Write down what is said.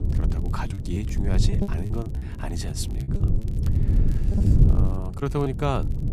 그렇다고 가족이 중요하지 않은 건 아니지 않습니까? 어, 그렇다 보니까